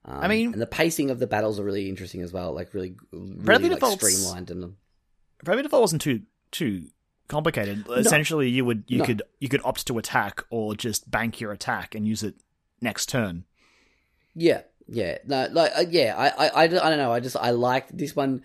um, i mean and the pacing of the battles are really interesting as well like really, really like, defaults, streamlined and probably uh, default wasn't too too complicated no, essentially you would you no. could you could opt to attack or just bank your attack and use it next turn yeah yeah no like yeah I, I i don't know i just i liked this one